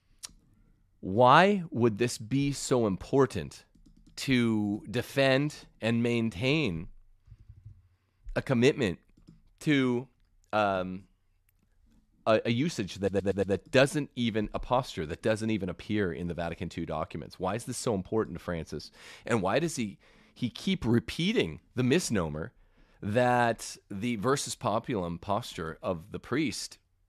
Why would this be so important to defend and maintain a commitment to? Um, a usage that doesn't even a posture that doesn't even appear in the Vatican II documents. Why is this so important to Francis, and why does he he keep repeating the misnomer that the versus populum posture of the priest